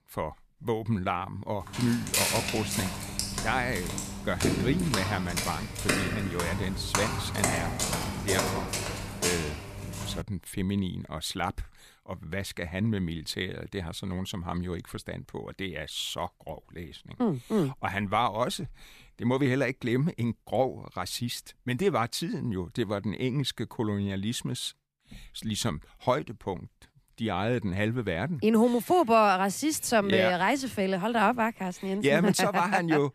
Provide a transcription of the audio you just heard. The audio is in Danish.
for våbenlarm og gny og oprustning, der gør han grin med Herman Bang, fordi han jo er den svans, han er og derfor... Øh, sådan feminin og slap. Og hvad skal han med militæret? Det har så nogen som ham jo ikke forstand på, og det er så grov læsning. Mm. Og han var også, det må vi heller ikke glemme, en grov racist. Men det var tiden jo. Det var den engelske kolonialismes ligesom højdepunkt. De ejede den halve verden. En homofob og racist som ja. rejsefælde. Hold da op, Karsten Jensen. Ja, men så var han jo